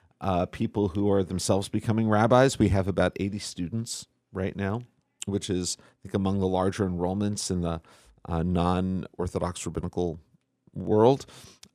Uh, people who are themselves becoming rabbis we have about 80 students right now which is i think among the larger enrollments in the uh, non orthodox rabbinical world